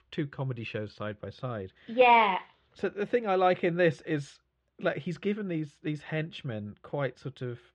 two comedy shows side by side. Yeah. So the thing I like in this is like he's given these these henchmen quite sort of